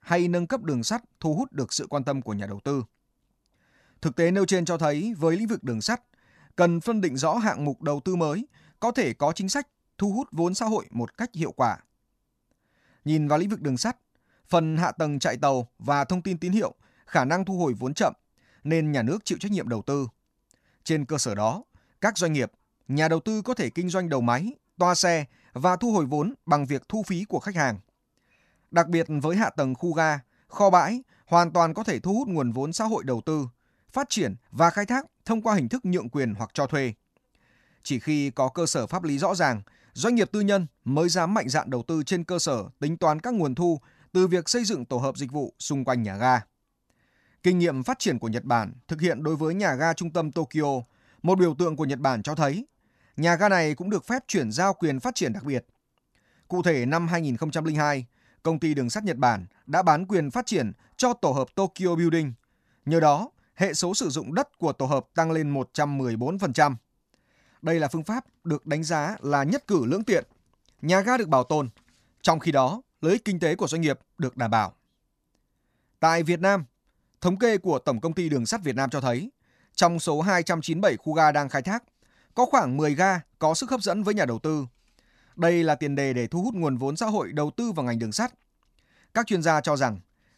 hay nâng cấp đường sắt thu hút được sự quan tâm của nhà đầu tư. Thực tế nêu trên cho thấy với lĩnh vực đường sắt, cần phân định rõ hạng mục đầu tư mới, có thể có chính sách thu hút vốn xã hội một cách hiệu quả. Nhìn vào lĩnh vực đường sắt, phần hạ tầng chạy tàu và thông tin tín hiệu khả năng thu hồi vốn chậm, nên nhà nước chịu trách nhiệm đầu tư. Trên cơ sở đó, các doanh nghiệp, nhà đầu tư có thể kinh doanh đầu máy toa xe và thu hồi vốn bằng việc thu phí của khách hàng. Đặc biệt với hạ tầng khu ga, kho bãi hoàn toàn có thể thu hút nguồn vốn xã hội đầu tư, phát triển và khai thác thông qua hình thức nhượng quyền hoặc cho thuê. Chỉ khi có cơ sở pháp lý rõ ràng, doanh nghiệp tư nhân mới dám mạnh dạn đầu tư trên cơ sở tính toán các nguồn thu từ việc xây dựng tổ hợp dịch vụ xung quanh nhà ga. Kinh nghiệm phát triển của Nhật Bản thực hiện đối với nhà ga trung tâm Tokyo, một biểu tượng của Nhật Bản cho thấy Nhà ga này cũng được phép chuyển giao quyền phát triển đặc biệt. Cụ thể năm 2002, công ty đường sắt Nhật Bản đã bán quyền phát triển cho tổ hợp Tokyo Building. Nhờ đó, hệ số sử dụng đất của tổ hợp tăng lên 114%. Đây là phương pháp được đánh giá là nhất cử lưỡng tiện, nhà ga được bảo tồn, trong khi đó lợi ích kinh tế của doanh nghiệp được đảm bảo. Tại Việt Nam, thống kê của Tổng công ty Đường sắt Việt Nam cho thấy, trong số 297 khu ga đang khai thác, có khoảng 10 ga có sức hấp dẫn với nhà đầu tư. Đây là tiền đề để thu hút nguồn vốn xã hội đầu tư vào ngành đường sắt. Các chuyên gia cho rằng